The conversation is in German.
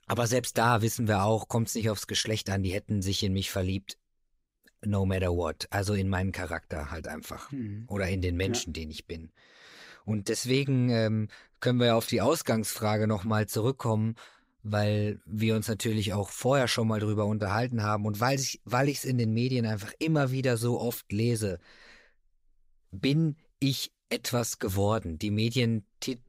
aber selbst da wissen wir auch, kommt es nicht aufs Geschlecht an, die hätten sich in mich verliebt. No matter what. Also in meinen Charakter halt einfach. Mhm. Oder in den Menschen, ja. den ich bin. Und deswegen ähm, können wir auf die Ausgangsfrage nochmal zurückkommen, weil wir uns natürlich auch vorher schon mal darüber unterhalten haben. Und weil ich es weil in den Medien einfach immer wieder so oft lese, bin ich. Etwas geworden. Die Medien tit-